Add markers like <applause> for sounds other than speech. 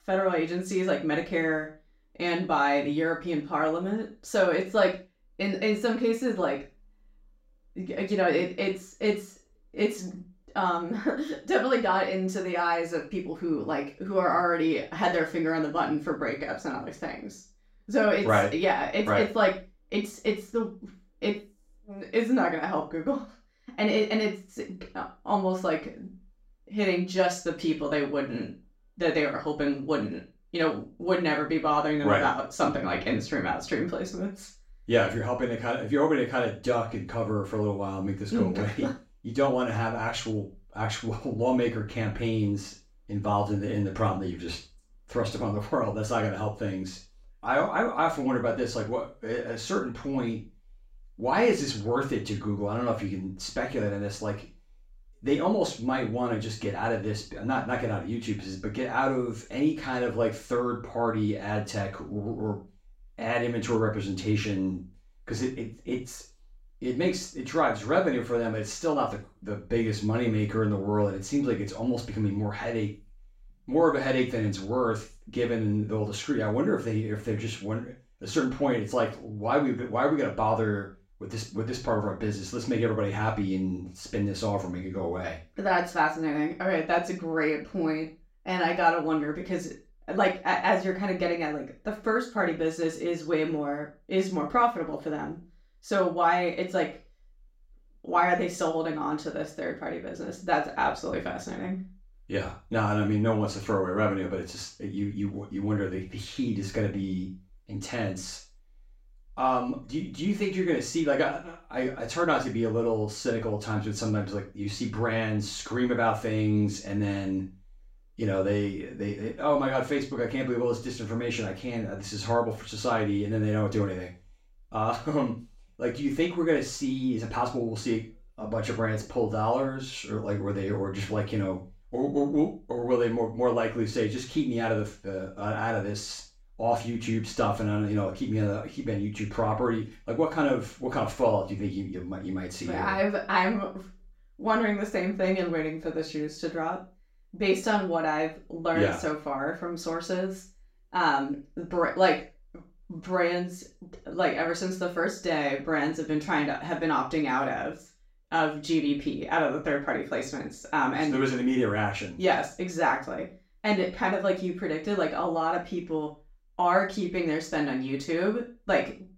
federal agencies like Medicare, and by the European Parliament. So it's like in in some cases, like you know, it it's it's it's um, <laughs> definitely got into the eyes of people who like who are already had their finger on the button for breakups and other things. So it's right. yeah, it's right. it's like it's it's the it's, it's not going to help Google, <laughs> and it and it's almost like. Hitting just the people they wouldn't that they were hoping wouldn't you know would never be bothering them right. about something like in-stream, out-stream placements. Yeah, if you're helping to kind of if you're hoping to kind of duck and cover for a little while, and make this go <laughs> away. You don't want to have actual actual lawmaker campaigns involved in the in the problem that you've just thrust upon the world. That's not going to help things. I I, I often wonder about this. Like, what at a certain point, why is this worth it to Google? I don't know if you can speculate on this. Like they almost might want to just get out of this, not not get out of youtube, but get out of any kind of like third-party ad tech or, or ad inventory representation because it, it, it makes, it drives revenue for them, but it's still not the the biggest money maker in the world, and it seems like it's almost becoming more headache, more of a headache than it's worth, given the old discreet. i wonder if they, if they're just wondering, at a certain point, it's like, why we why are we going to bother? With this, with this part of our business, let's make everybody happy and spin this off or make it go away. That's fascinating. All right, that's a great point. And I gotta wonder because, like, as you're kind of getting at, like, the first party business is way more is more profitable for them. So why it's like, why are they still holding on to this third party business? That's absolutely fascinating. Yeah. No, I mean, no one wants to throw away revenue, but it's just you, you, you wonder the the heat is going to be intense. Um, do do you think you're going to see like I? It's I out to be a little cynical at times. but sometimes like you see brands scream about things and then you know they, they they oh my god Facebook I can't believe all this disinformation I can't this is horrible for society and then they don't do anything. Uh, um, like do you think we're going to see? Is it possible we'll see a bunch of brands pull dollars or like were they or just like you know or or, or, will, or will they more more likely say just keep me out of the uh, out of this off YouTube stuff and uh, you know keep me on uh, keep me on YouTube property like what kind of what kind of fallout do you think you, you might you might see I I'm wondering the same thing and waiting for the shoes to drop based on what I've learned yeah. so far from sources um br- like brands like ever since the first day brands have been trying to have been opting out of of GVP out of the third party placements um and so There was an immediate reaction. Yes, exactly. And it kind of like you predicted like a lot of people are keeping their spend on YouTube, like